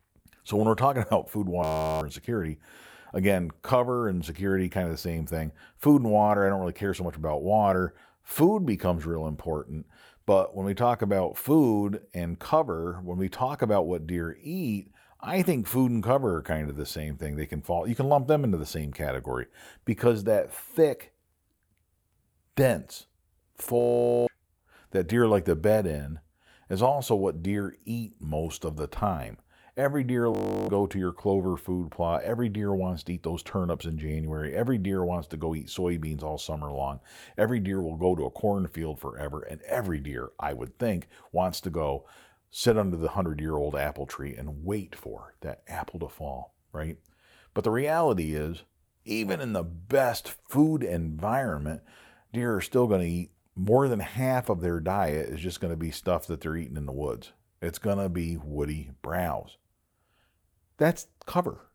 So, when we're talking about food, water, cover, and security, again, cover and security kind of the same thing. Food and water, I don't really care so much about water. Food becomes real important. But when we talk about food and cover, when we talk about what deer eat, I think food and cover are kind of the same thing. They can fall, you can lump them into the same category because that thick, dense, Foliage that deer like to bed in is also what deer eat most of the time. Every deer likes go to your clover food plot. Every deer wants to eat those turnips in January. Every deer wants to go eat soybeans all summer long. Every deer will go to a cornfield forever. And every deer, I would think, wants to go sit under the hundred year old apple tree and wait for that apple to fall, right? But the reality is, even in the best food environment, deer are still going to eat more than half of their diet is just going to be stuff that they're eating in the woods. It's going to be woody browse. That's cover.